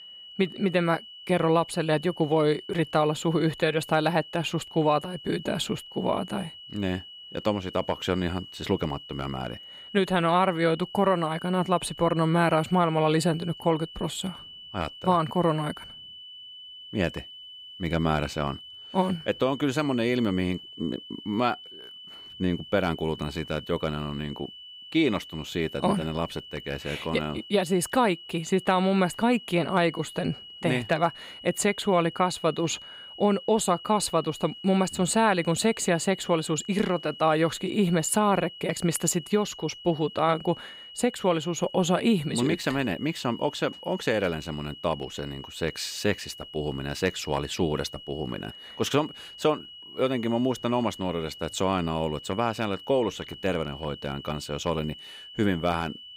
mit, miten mä kerron lapselle, että joku voi yrittää olla suhu yhteydessä tai lähettää susta kuvaa tai pyytää susta kuvaa. Tai... Ne. Ja tuommoisia tapauksia on ihan siis lukemattomia määriä. Nythän on arvioitu korona-aikana, että lapsipornon määrä olisi maailmalla lisääntynyt 30 prosenttia. Vaan korona-aikana. Mieti, mikä määrä se on. On. Että on kyllä semmoinen ilmiö, mihin mä niin peräänkulutan sitä, että jokainen on niin kuin kiinnostunut siitä, on. että mitä ne lapset tekee se ja, ja siis kaikki. Siis Tämä on mun mielestä kaikkien aikuisten tehtävä, niin. että seksuaalikasvatus on osa kasvatusta. Mun mielestä se on sääli, kun seksi ja seksuaalisuus irrotetaan joksikin ihme saarekkeeksi, mistä sitten joskus puhutaan, kun seksuaalisuus on osa ihmistä. No, miksi se menee? Miksi on, onko, se, onko se edelleen semmoinen tabu, se niin kuin seks, seksistä puhuminen ja seksuaalisuudesta puhuminen? Koska se on, se on jotenkin, mä muistan omasta nuoruudesta, että se on aina ollut, että se on vähän sellainen, että koulussakin terveydenhoitajan kanssa, jos oli, niin hyvin vähän